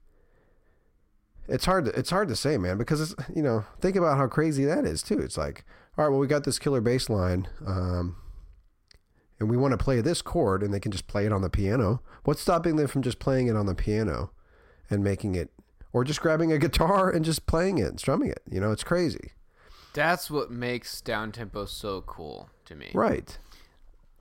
it's hard to it's hard to say, man, because it's you know think about how crazy that is too. It's like, all right, well we got this killer bass line, um, and we want to play this chord, and they can just play it on the piano. What's stopping them from just playing it on the piano, and making it, or just grabbing a guitar and just playing it, and strumming it? You know, it's crazy. That's what makes down tempo so cool to me. Right.